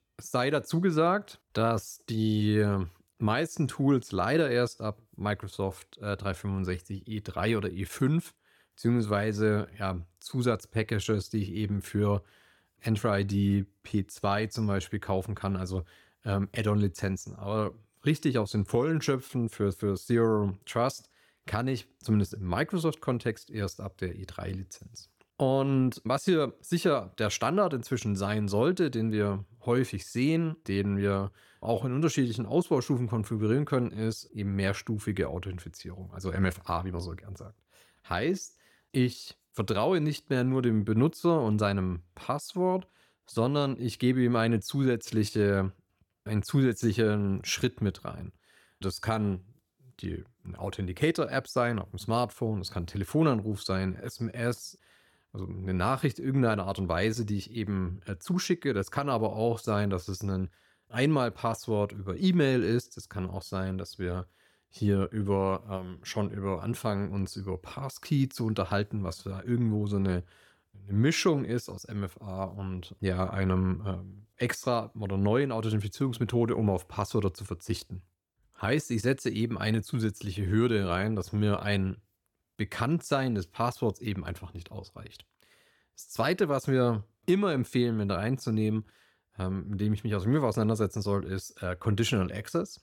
sei dazu gesagt, dass die meisten Tools leider erst ab Microsoft 365 E3 oder E5 Beziehungsweise ja, Zusatz-Packages, die ich eben für Entra-ID P2 zum Beispiel kaufen kann, also ähm, Add-on-Lizenzen. Aber richtig aus den vollen Schöpfen für, für Zero Trust kann ich, zumindest im Microsoft-Kontext, erst ab der E3-Lizenz. Und was hier sicher der Standard inzwischen sein sollte, den wir häufig sehen, den wir auch in unterschiedlichen Ausbaustufen konfigurieren können, ist eben mehrstufige Authentifizierung, also MFA, wie man so gern sagt. Heißt, ich vertraue nicht mehr nur dem Benutzer und seinem Passwort, sondern ich gebe ihm eine zusätzliche, einen zusätzlichen Schritt mit rein. Das kann eine Authenticator-App sein, auf dem Smartphone, es kann ein Telefonanruf sein, SMS, also eine Nachricht irgendeiner Art und Weise, die ich eben zuschicke. Das kann aber auch sein, dass es ein Einmalpasswort über E-Mail ist. Das kann auch sein, dass wir... Hier über, ähm, schon über Anfangen uns über Passkey zu unterhalten, was da irgendwo so eine, eine Mischung ist aus MFA und ja, einem ähm, extra oder neuen Authentifizierungsmethode, um auf Passwörter zu verzichten. Heißt, ich setze eben eine zusätzliche Hürde rein, dass mir ein Bekanntsein des Passworts eben einfach nicht ausreicht. Das zweite, was wir immer empfehlen, mit reinzunehmen, ähm, indem ich mich also aus Griff auseinandersetzen soll, ist äh, Conditional Access